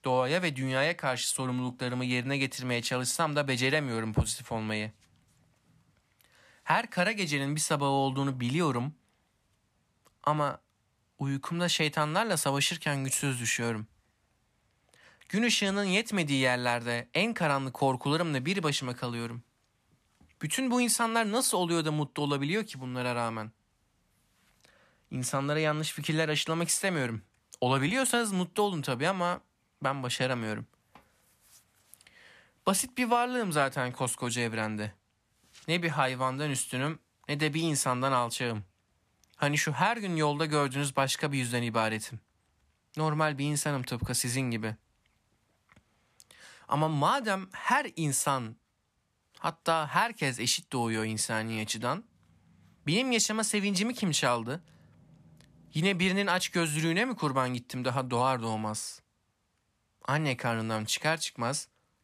Doğaya ve dünyaya karşı sorumluluklarımı yerine getirmeye çalışsam da beceremiyorum pozitif olmayı. Her kara gecenin bir sabahı olduğunu biliyorum. Ama uykumda şeytanlarla savaşırken güçsüz düşüyorum. Gün ışığının yetmediği yerlerde en karanlık korkularımla bir başıma kalıyorum. Bütün bu insanlar nasıl oluyor da mutlu olabiliyor ki bunlara rağmen? İnsanlara yanlış fikirler aşılamak istemiyorum. Olabiliyorsanız mutlu olun tabii ama ben başaramıyorum. Basit bir varlığım zaten koskoca evrende. Ne bir hayvandan üstünüm ne de bir insandan alçığım. Hani şu her gün yolda gördüğünüz başka bir yüzden ibaretim. Normal bir insanım tıpkı sizin gibi. Ama madem her insan hatta herkes eşit doğuyor insani açıdan, benim yaşama sevincimi kim çaldı? Yine birinin aç gözlüğüne mi kurban gittim daha doğar doğmaz? Anne karnından çıkar çıkmaz